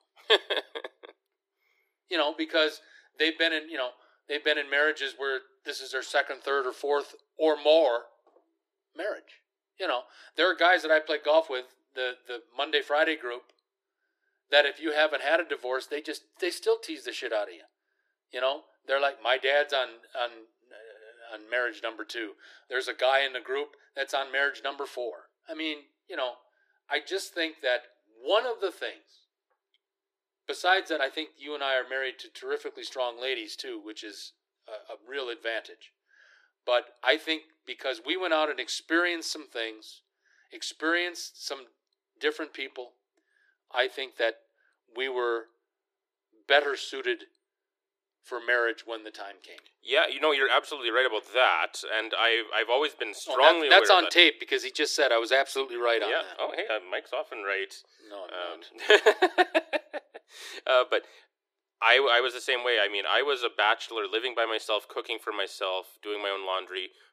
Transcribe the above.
you know because they've been in you know they've been in marriages where this is their second third or fourth or more marriage you know there are guys that i play golf with the the monday friday group that if you haven't had a divorce they just they still tease the shit out of you you know they're like my dad's on on uh, on marriage number 2 there's a guy in the group that's on marriage number 4 i mean you know i just think that one of the things besides that i think you and i are married to terrifically strong ladies too which is a, a real advantage but i think because we went out and experienced some things experienced some different people i think that we were better suited for marriage when the time came yeah you know you're absolutely right about that and i've, I've always been strongly oh, that, that's aware on that. tape because he just said i was absolutely right yeah. on that oh hey uh, mike's often right no I'm um, not. uh, but I, I was the same way. I mean, I was a bachelor living by myself, cooking for myself, doing my own laundry